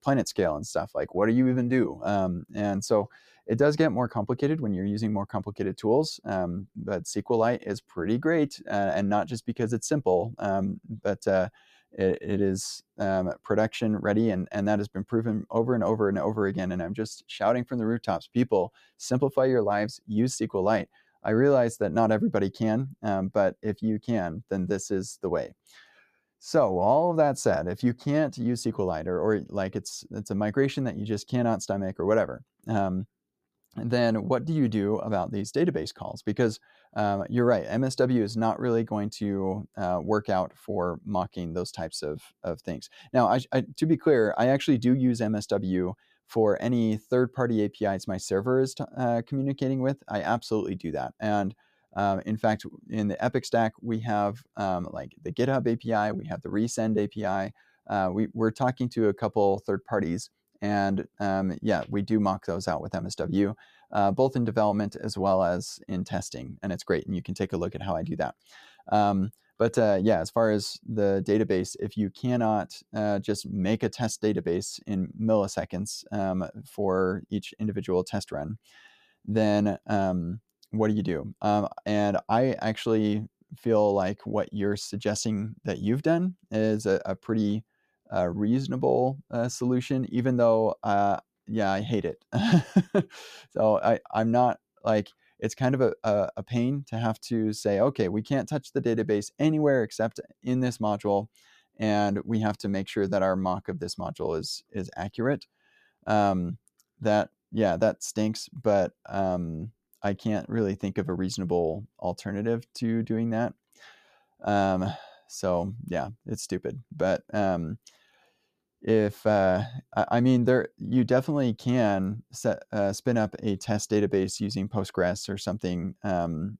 scale and stuff, like what do you even do? Um, and so it does get more complicated when you're using more complicated tools. Um, but SQLite is pretty great uh, and not just because it's simple, um, but uh, it, it is um, production ready and, and that has been proven over and over and over again. And I'm just shouting from the rooftops, people, simplify your lives, use SQLite i realize that not everybody can um, but if you can then this is the way so all of that said if you can't use sqlite or, or like it's it's a migration that you just cannot stomach or whatever um, then what do you do about these database calls because um, you're right msw is not really going to uh, work out for mocking those types of of things now I, I, to be clear i actually do use msw for any third party APIs my server is uh, communicating with, I absolutely do that. And uh, in fact, in the Epic stack, we have um, like the GitHub API, we have the Resend API. Uh, we, we're talking to a couple third parties. And um, yeah, we do mock those out with MSW, uh, both in development as well as in testing. And it's great. And you can take a look at how I do that. Um, but uh, yeah, as far as the database, if you cannot uh, just make a test database in milliseconds um, for each individual test run, then um, what do you do? Um, and I actually feel like what you're suggesting that you've done is a, a pretty uh, reasonable uh, solution, even though, uh, yeah, I hate it. so I, I'm not like. It's kind of a, a pain to have to say, okay, we can't touch the database anywhere except in this module. And we have to make sure that our mock of this module is, is accurate. Um, that, yeah, that stinks. But um, I can't really think of a reasonable alternative to doing that. Um, so, yeah, it's stupid. But. Um, if uh, i mean there you definitely can set uh, spin up a test database using postgres or something um,